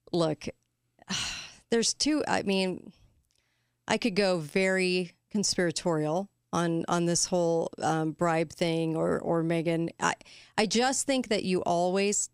look there's two i mean i could go very conspiratorial on on this whole um bribe thing or or megan i i just think that you always